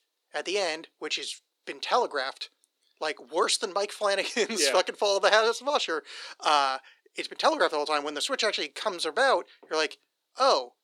at the end which has been telegraphed like worse than Mike Flanagan's yeah. fucking fall of the house of Usher. Uh it's been telegraphed all the whole time when the switch actually comes about, you're like, "Oh,